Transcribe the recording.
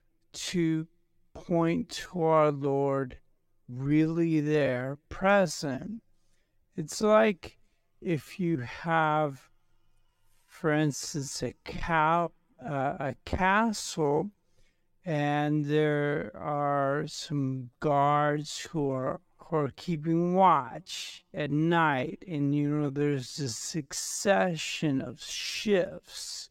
To point to our Lord really there, present. It's like if you have, for instance, a, cow, uh, a castle and there are some guards who are, who are keeping watch at night. And, you know, there's a succession of shifts